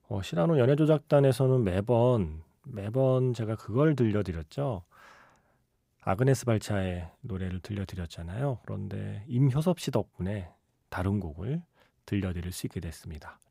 어, 시라노 연애조작단에서는 매번 매번 제가 그걸 들려드렸죠. 아그네스 발차의 노래를 들려드렸잖아요. 그런데 임효섭 씨 덕분에 다른 곡을 들려드릴 수 있게 됐습니다.